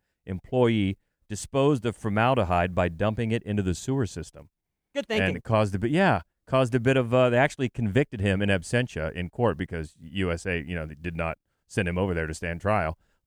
employee disposed of formaldehyde by dumping it into the sewer system. Good thing. And it caused a bit, yeah, caused a bit of, uh, they actually convicted him in absentia in court because USA, you know, they did not send him over there to stand trial.